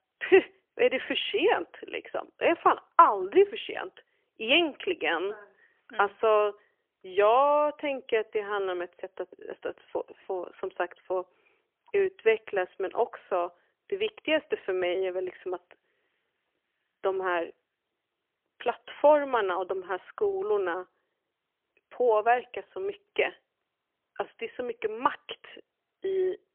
Pff, Är det för sent, liksom? Det är fan aldrig för sent, egentligen. Mm. Alltså, jag tänker att det handlar om ett sätt att, alltså, att få, få, som sagt, få utvecklas men också, det viktigaste för mig är väl liksom att de här... Plattformarna och de här skolorna påverkar så mycket. Alltså det är så mycket makt i